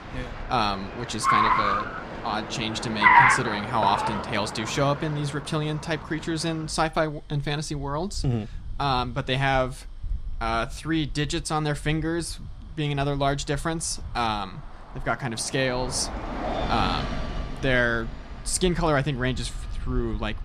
yeah. um, which is kind of a. Odd change to make considering how often tails do show up in these reptilian type creatures in sci fi and fantasy worlds. Mm-hmm. Um, but they have uh, three digits on their fingers, being another large difference. Um, they've got kind of scales. Um, their skin color, I think, ranges through like